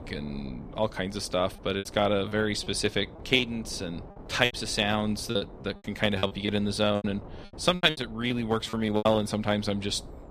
and all kinds of stuff, but it's got a very specific cadence and types of sounds that, that can kind of help you get in the zone. And sometimes it really works for me well, and sometimes I'm just